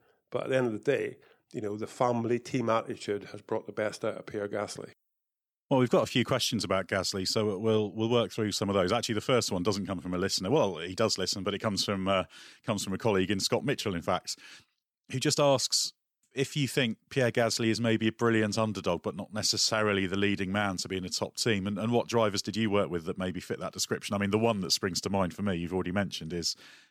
But at the end of the day. You know the family team attitude has brought the best out of Pierre Gasly. Well, we've got a few questions about Gasly, so we'll we'll work through some of those. Actually, the first one doesn't come from a listener. Well, he does listen, but it comes from uh, comes from a colleague in Scott Mitchell, in fact, who just asks if you think pierre Gasly is maybe a brilliant underdog, but not necessarily the leading man to be in a top team, and, and what drivers did you work with that maybe fit that description? i mean, the one that springs to mind for me, you've already mentioned, is